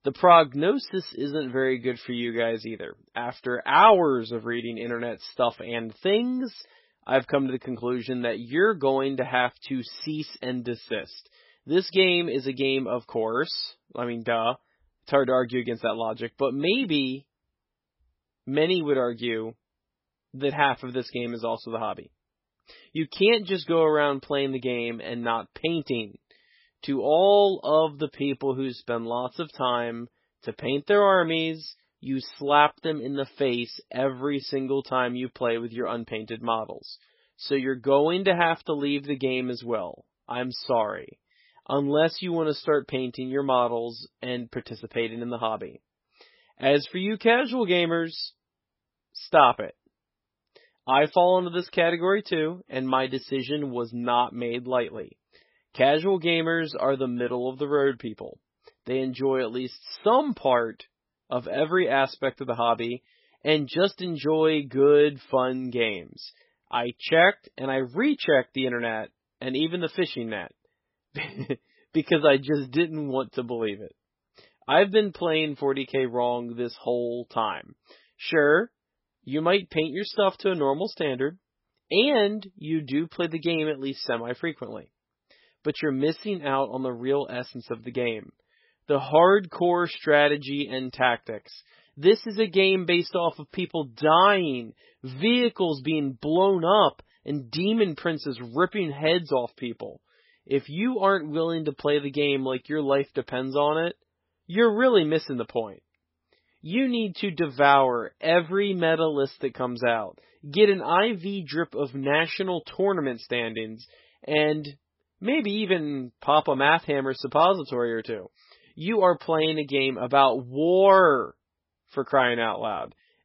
the prognosis isn't very good for you guys either. After hours of reading internet stuff and things, I've come to the conclusion that you're going to have to cease and desist. This game is a game, of course. I mean, duh. It's hard to argue against that logic, but maybe. Many would argue that half of this game is also the hobby. You can't just go around playing the game and not painting. To all of the people who spend lots of time to paint their armies, you slap them in the face every single time you play with your unpainted models. So you're going to have to leave the game as well. I'm sorry. Unless you want to start painting your models and participating in the hobby. As for you casual gamers, stop it. I fall into this category too, and my decision was not made lightly. Casual gamers are the middle of the road people. They enjoy at least some part of every aspect of the hobby and just enjoy good, fun games. I checked and I rechecked the internet and even the fishing net because I just didn't want to believe it. I've been playing 40k wrong this whole time. Sure, you might paint your stuff to a normal standard, and you do play the game at least semi frequently. But you're missing out on the real essence of the game the hardcore strategy and tactics. This is a game based off of people dying, vehicles being blown up, and demon princes ripping heads off people. If you aren't willing to play the game like your life depends on it, you're really missing the point. You need to devour every meta list that comes out, get an IV drip of national tournament standings, and maybe even pop a Math Hammer suppository or two. You are playing a game about war, for crying out loud,